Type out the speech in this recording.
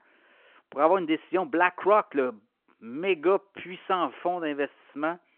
Pour avoir une décision, BlackRock, le méga puissant fonds d'investissement